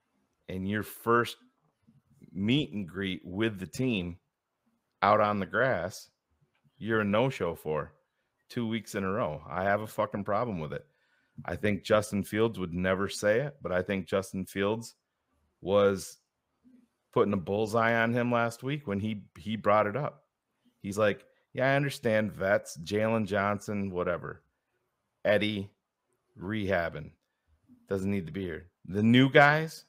and your first meet and greet with the team out on the grass, you're a no show for two weeks in a row. I have a fucking problem with it. I think Justin Fields would never say it, but I think Justin Fields was putting a bullseye on him last week when he he brought it up. He's like. Yeah, I understand vets, Jalen Johnson, whatever. Eddie rehabbing doesn't need to be here. The new guys,